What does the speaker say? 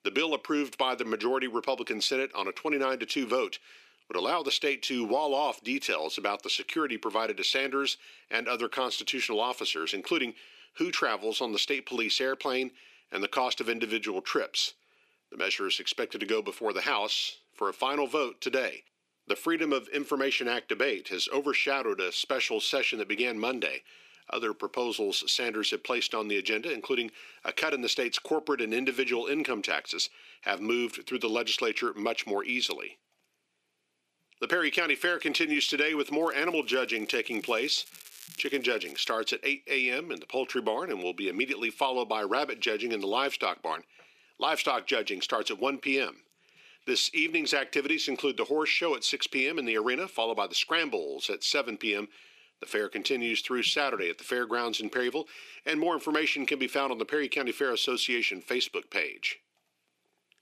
the bill approved by the majority republican senate on a 29 to 2 vote would allow the state to wall off details about the security provided to sanders and other constitutional officers including who travels on the state police airplane and the cost of individual trips the measure is expected to go before the house for a final vote today the Freedom of Information Act debate has overshadowed a special session that began Monday. Other proposals Sanders had placed on the agenda, including a cut in the state's corporate and individual income taxes, have moved through the legislature much more easily. The Perry County Fair continues today with more animal judging taking place. Chicken judging starts at 8 a.m. in the poultry barn and will be immediately followed by rabbit judging in the livestock barn. Livestock judging starts at 1 p.m. This evening's activities include the horse show at 6 p.m. in the arena, followed by the scrambles at 7 p.m. The fair continues through Saturday at the fairgrounds in Perryville, and more information can be found on the Perry County Fair Association Facebook page.